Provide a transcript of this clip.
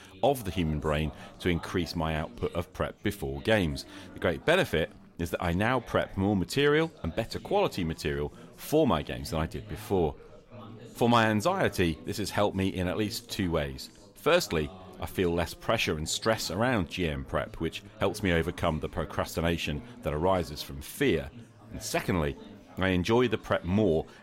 of the human brain to increase my output of prep before games. The great benefit is that I now prep more material and better quality material for my games than I did before. For my anxiety, this has helped me in at least two ways. Firstly, I feel less pressure and stress around GM prep, which helps me overcome the procrastination that arises from fear. And secondly, I enjoy the prep more